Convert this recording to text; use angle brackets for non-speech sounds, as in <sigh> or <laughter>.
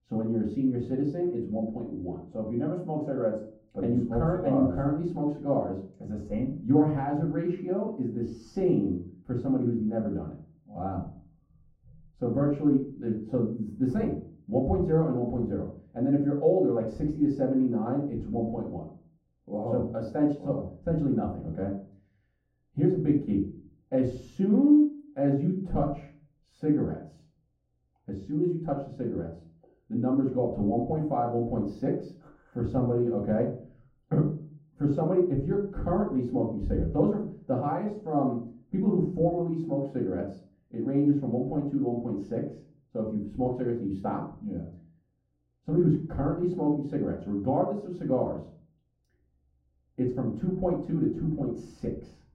so when you're a senior citizen, it's 1.1. 1. 1. So if you never smoke cigarettes, but and you, you smoke curr- cigars, And you currently smoke cigars. It's the same? Your hazard ratio is the same for somebody who's never done it. Wow. So virtually, so it's the same. 1.0 and 1.0. And then if you're older, like 60 to 79, it's 1.1. So, so essentially nothing, okay? Here's a big key. As soon as you touch cigarettes- as soon as you touch the cigarettes, the numbers go up to 1.5, 1.6 for somebody, okay? <clears throat> for somebody, if you're currently smoking cigarettes, those are the highest from people who formerly smoke cigarettes. it ranges from 1.2 to 1.6. so if you've smoked cigarettes and you stop, yeah. somebody who's currently smoking cigarettes, regardless of cigars, it's from 2.2 to